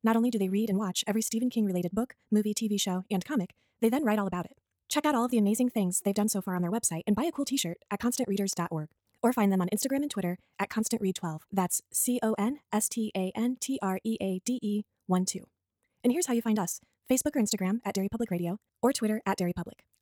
Not only do they read and watch every Stephen King related book, movie, TV show, and comic, they then write all about it. Check out all of the amazing things they've done so far on their website and buy a cool t-shirt at constantreaders.org or find them on Instagram and Twitter at constantread12. That's C O N S T A N T R E A D E one two. And here's how you find us, Facebook or Instagram at Dairy Public Radio or Twitter at Dairy Public.